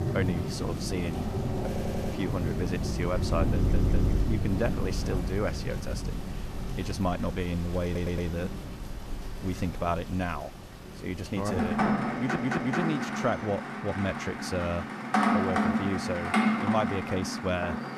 only sort of seeing a few hundred visits to your website then you you can definitely still do seo testing it just might not be in the way that we think about it now so you just need oh. to you just need to track what what metrics are are working for you so it might be a case where